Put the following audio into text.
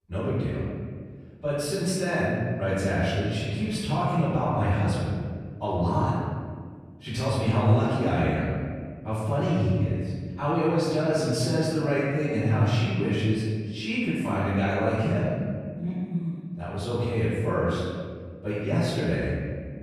no big deal. But since then, writes Ashley, she keeps talking about my husband a lot. She tells me how lucky I am, how funny he is, how he always does and says the right thing, and how she wishes she could find a guy like him. Mm-mm. That was okay at first, but yesterday